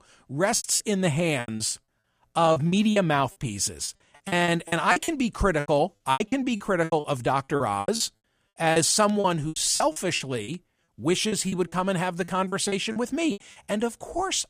rests in the hands of media mouthpieces. And and I can be critical. I can be critical of Dr. Oz as someone who selfishly wishes he would come and have the conversation with me. And of course,